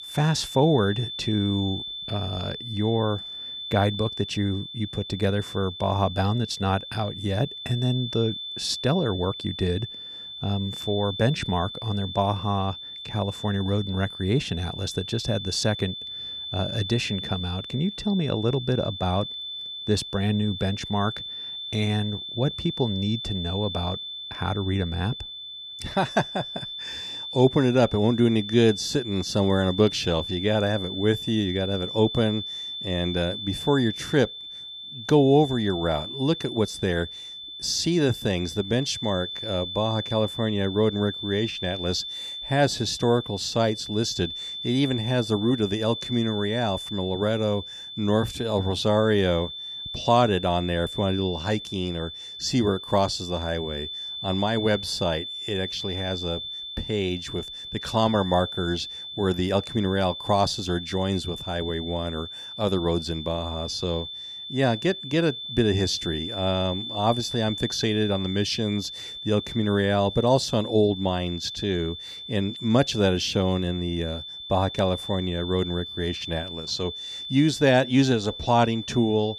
Fast forward to uh, your guidebook that you, you put together for Baja Bound that's not out yet, and then the stellar work you did um, for Benchmark on their Baja California Road and Recreation Atlas that just had the second uh, edition come out. Can you tell me a little bit about this brand new benchmark and what people need to know about how to read a map? Open it up. It won't do any good sitting somewhere in a bookshelf. You got to have it with you. You got to have it open. And uh, before your trip, go over your route. Look at what's there. See the things. The benchmark uh, Baja California Road and Recreation Atlas has historical sites listed. It even has the route of the El Camino Real from Loreto north to El Rosario plotted on there if you want to do a little hiking or see where it crosses the highway. On my website, it actually has a Page with the kilometer markers where the El Camino Real crosses or joins with Highway One or other roads in Baja, so yeah, get get a bit of history. Um, obviously, I'm fixated on the missions, the El Camino Real, but also on old mines too, and much of that is shown in the uh, Baja California Road and Recreation Atlas. So use that, use it as a plotting tool.